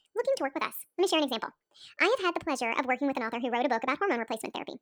looking to work with us. Let me share an example. I have had the pleasure of working with an author who wrote a book about hormone replacement therapy.